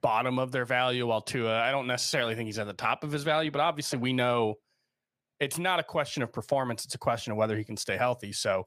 bottom of their value. While well, Tua, I don't necessarily think he's at the top of his value, but obviously we know it's not a question of performance. It's a question of whether he can stay healthy. So.